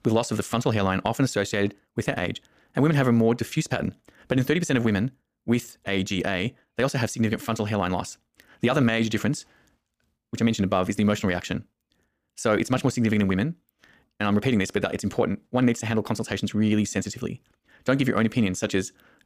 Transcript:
with loss of the frontal hairline often associated with their age, and women have a more diffuse pattern. But in 30% of women, with AGA, they also have significant frontal hairline loss. The other major difference, which I mentioned above, is the emotional reaction. So it's much more significant in women. And I'm repeating this, but that it's important. One needs to handle consultations really sensitively. Don't give your own opinion, such as,